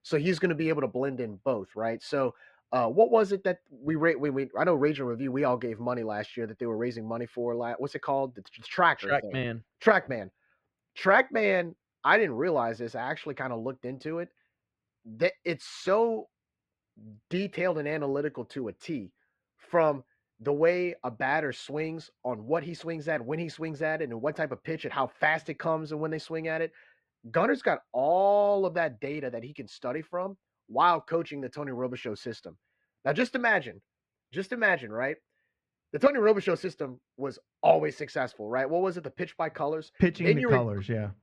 so he's going to be able to blend in both. Right. So, uh, what was it that we rate? We, we I know Rager Review. We all gave money last year that they were raising money for. Last, what's it called? Track track the track man. Track man. Track I didn't realize this. I actually kind of looked into it. That it's so detailed and analytical to a T from the way a batter swings on what he swings at, when he swings at it, and what type of pitch and how fast it comes and when they swing at it. Gunner's got all of that data that he can study from while coaching the Tony Robichaux system. Now just imagine. Just imagine, right? The Tony Robichaux system was always successful, right? What was it? The pitch by colors, pitching the colors, in colors, yeah,